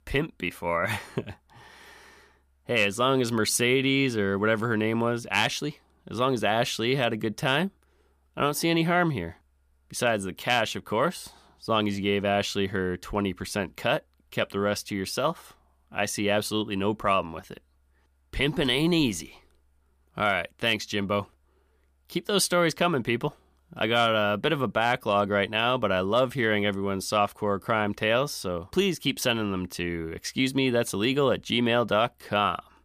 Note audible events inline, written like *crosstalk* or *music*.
pimp before. *laughs* hey, as long as Mercedes or whatever her name was, Ashley, as long as Ashley had a good time, I don't see any harm here besides the cash, of course. As long as you gave Ashley her twenty percent cut, kept the rest to yourself, I see absolutely no problem with it. Pimping ain't easy. Alright, thanks, Jimbo. Keep those stories coming, people. I got a bit of a backlog right now, but I love hearing everyone's softcore crime tales, so please keep sending them to excuse me that's illegal at gmail.com.